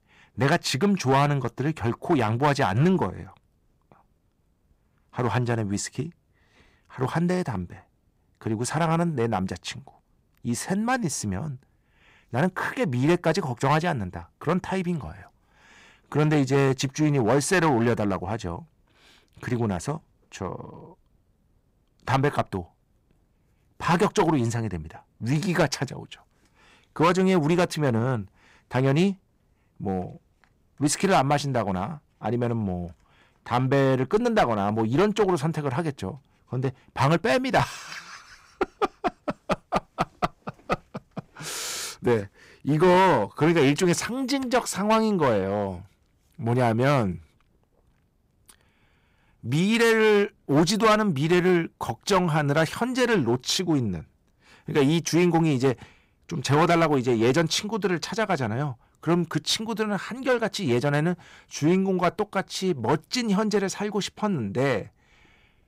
내가 지금 좋아하는 것들을 결코 양보하지 않는 거예요. 하루 한 잔의 위스키, 하루 한 대의 담배, 그리고 사랑하는 내 남자친구. 이 셋만 있으면 나는 크게 미래까지 걱정하지 않는다. 그런 타입인 거예요. 그런데 이제 집주인이 월세를 올려달라고 하죠. 그리고 나서, 저, 담배 값도 파격적으로 인상이 됩니다. 위기가 찾아오죠. 그 와중에 우리 같으면은 당연히 뭐, 위스키를 안 마신다거나 아니면 은 뭐, 담배를 끊는다거나 뭐 이런 쪽으로 선택을 하겠죠. 그런데 방을 뺍니다. 네. 이거, 그러니까 일종의 상징적 상황인 거예요. 뭐냐 하면, 미래를, 오지도 않은 미래를 걱정하느라 현재를 놓치고 있는. 그러니까 이 주인공이 이제 좀 재워달라고 이제 예전 친구들을 찾아가잖아요. 그럼 그 친구들은 한결같이 예전에는 주인공과 똑같이 멋진 현재를 살고 싶었는데